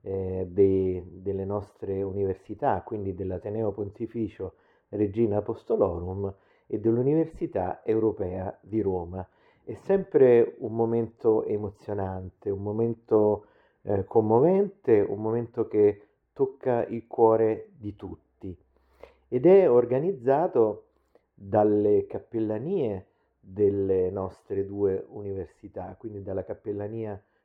Eh, dei, delle nostre università quindi dell'Ateneo Pontificio Regina Apostolorum e dell'Università Europea di Roma è sempre un momento emozionante un momento eh, commovente un momento che tocca il cuore di tutti ed è organizzato dalle cappellanie delle nostre due università quindi dalla cappellania